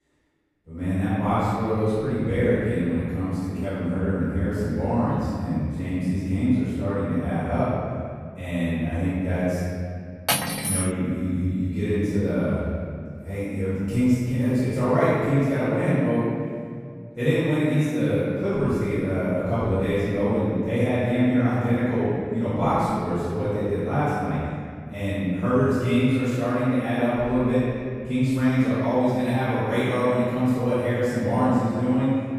But man, that box score looks pretty bare again. When it comes to Kevin Herter and Harrison Barnes and James, these games are starting to add up, and I think that's you know you you you get into the hey you know the Kings it's, it's all right the Kings got to win. Well, they didn't win against the Clippers the uh, a couple of days ago, and they had damn near identical you know box scores to what they did last night. And Herter's games are starting to add up a little bit king's friends are always going to have a radar when it comes to what harrison barnes is doing